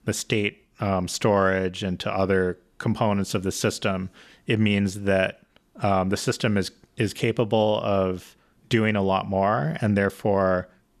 the state um, storage and to other components of the system. It means that um, the system is is capable of doing a lot more, and therefore,